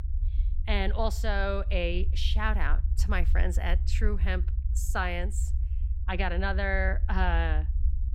And also a shout out to my friends at True Hemp Science. I got another uh,